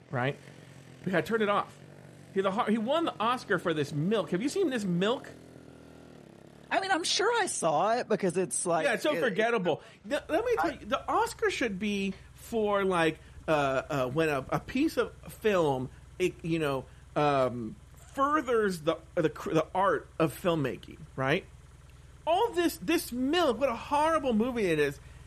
right? We had turned it off. He's a. He won the Oscar for this milk. Have you seen this milk? I mean, I'm sure I saw it because it's like... Yeah, it's unforgettable. So it, forgettable. It, you know, now, let me tell I, you, the Oscar should be for like uh, uh, when a, a piece of film, it, you know, um, furthers the, the the art of filmmaking, right? All this, this milk, what a horrible movie it is.